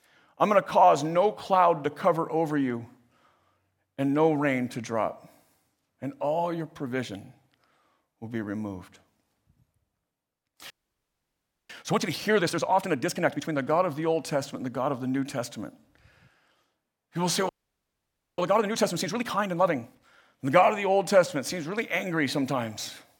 I'm gonna cause no cloud to cover over you and no rain to drop, and all your provision will be removed. So I want you to hear this. There's often a disconnect between the God of the Old Testament and the God of the New Testament. People say, well, the God of the New Testament seems really kind and loving, and the God of the Old Testament seems really angry sometimes.